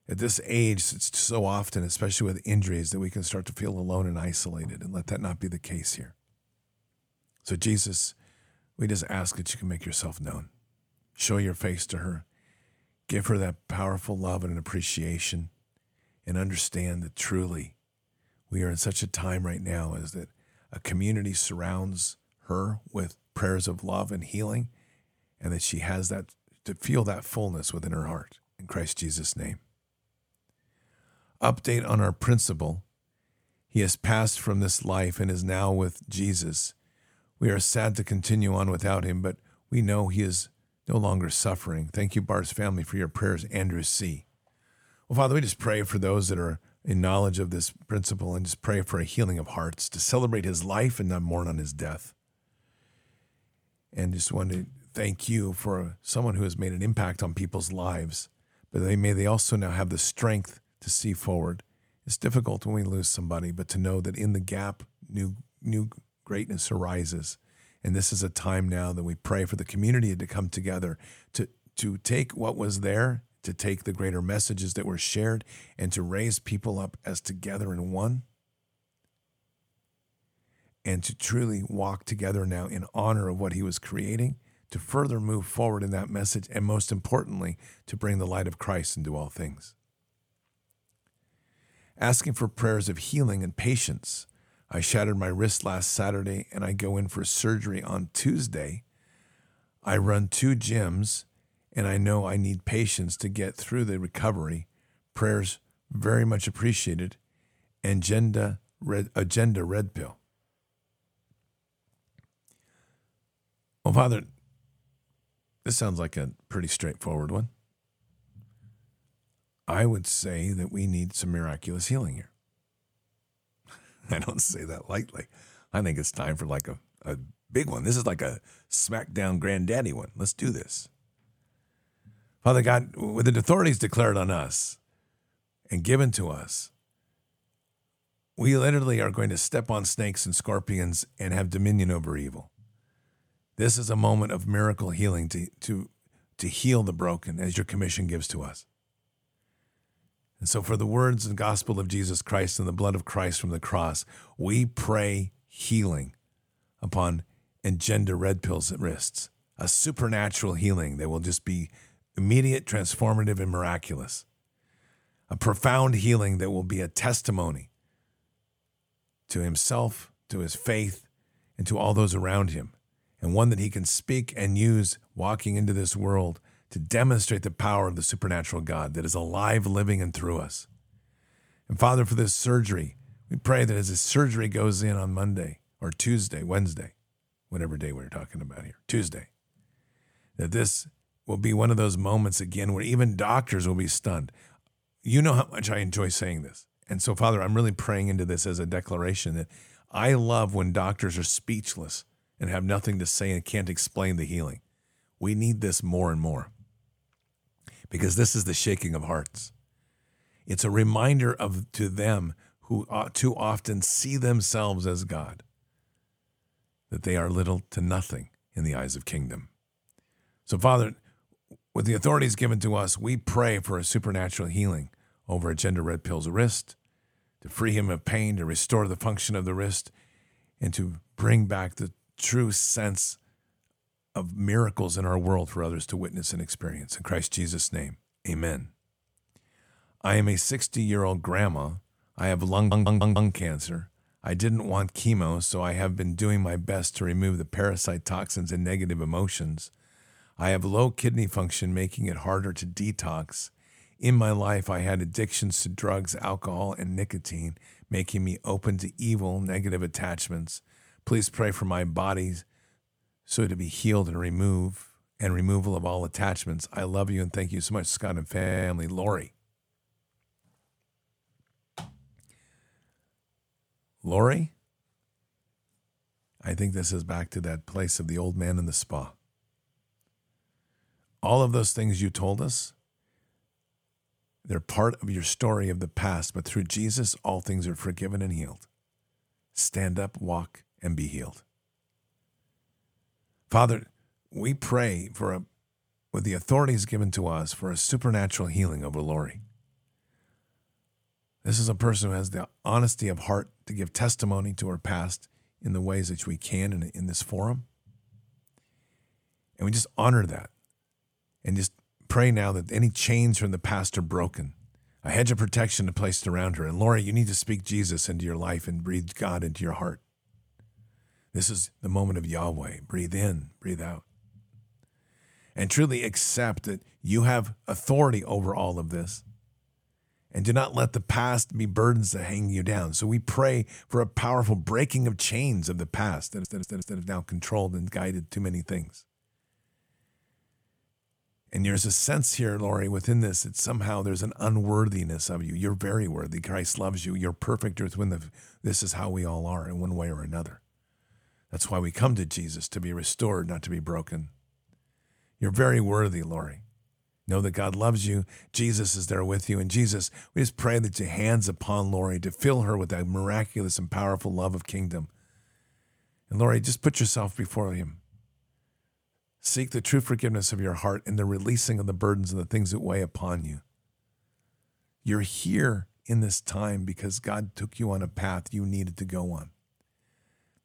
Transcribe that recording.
At this age, it's so often, especially with injuries, that we can start to feel alone and isolated. And let that not be the case here. So, Jesus we just ask that you can make yourself known show your face to her give her that powerful love and an appreciation and understand that truly we are in such a time right now as that a community surrounds her with prayers of love and healing and that she has that to feel that fullness within her heart in christ jesus name update on our principle he has passed from this life and is now with jesus we are sad to continue on without him, but we know he is no longer suffering. Thank you, Bars family, for your prayers, Andrew C. Well, Father, we just pray for those that are in knowledge of this principle and just pray for a healing of hearts to celebrate his life and not mourn on his death. And just want to thank you for someone who has made an impact on people's lives. But they may they also now have the strength to see forward. It's difficult when we lose somebody, but to know that in the gap, new new Greatness arises. And this is a time now that we pray for the community to come together to, to take what was there, to take the greater messages that were shared, and to raise people up as together in one, and to truly walk together now in honor of what He was creating, to further move forward in that message, and most importantly, to bring the light of Christ into all things. Asking for prayers of healing and patience. I shattered my wrist last Saturday and I go in for surgery on Tuesday. I run two gyms and I know I need patients to get through the recovery. Prayers very much appreciated. Agenda red, agenda red pill. Well, Father, this sounds like a pretty straightforward one. I would say that we need some miraculous healing here. I don't say that lightly. I think it's time for like a, a big one. This is like a SmackDown granddaddy one. Let's do this. Father God, with the authorities declared on us and given to us, we literally are going to step on snakes and scorpions and have dominion over evil. This is a moment of miracle healing to to, to heal the broken as your commission gives to us and so for the words and gospel of jesus christ and the blood of christ from the cross we pray healing upon engender red pills at wrists a supernatural healing that will just be immediate transformative and miraculous a profound healing that will be a testimony to himself to his faith and to all those around him and one that he can speak and use walking into this world to demonstrate the power of the supernatural God that is alive living and through us. And father for this surgery, we pray that as this surgery goes in on Monday or Tuesday, Wednesday, whatever day we're talking about here, Tuesday. That this will be one of those moments again where even doctors will be stunned. You know how much I enjoy saying this. And so father, I'm really praying into this as a declaration that I love when doctors are speechless and have nothing to say and can't explain the healing. We need this more and more. Because this is the shaking of hearts. It's a reminder of to them who too often see themselves as God, that they are little to nothing in the eyes of kingdom. So, Father, with the authorities given to us, we pray for a supernatural healing over a gender red pill's wrist, to free him of pain, to restore the function of the wrist, and to bring back the true sense of of miracles in our world for others to witness and experience in christ jesus' name amen. i am a 60 year old grandma i have lung cancer i didn't want chemo so i have been doing my best to remove the parasite toxins and negative emotions i have low kidney function making it harder to detox in my life i had addictions to drugs alcohol and nicotine making me open to evil negative attachments please pray for my body's. So, to be healed and remove and removal of all attachments, I love you and thank you so much, Scott and family. Lori. Lori, I think this is back to that place of the old man in the spa. All of those things you told us, they're part of your story of the past, but through Jesus, all things are forgiven and healed. Stand up, walk, and be healed. Father, we pray for a with the authorities given to us for a supernatural healing over Lori. This is a person who has the honesty of heart to give testimony to her past in the ways that we can in this forum. And we just honor that. And just pray now that any chains from the past are broken, a hedge of protection to place around her. And Lori, you need to speak Jesus into your life and breathe God into your heart. This is the moment of Yahweh. Breathe in, breathe out, and truly accept that you have authority over all of this, and do not let the past be burdens that hang you down. So we pray for a powerful breaking of chains of the past that have now controlled and guided too many things. And there's a sense here, Laurie, within this that somehow there's an unworthiness of you. You're very worthy. Christ loves you. You're perfect. Earth, when the this is how we all are in one way or another. That's why we come to Jesus, to be restored, not to be broken. You're very worthy, Lori. Know that God loves you. Jesus is there with you. And Jesus, we just pray that your hands upon Lori to fill her with that miraculous and powerful love of kingdom. And Lori, just put yourself before him. You. Seek the true forgiveness of your heart and the releasing of the burdens and the things that weigh upon you. You're here in this time because God took you on a path you needed to go on.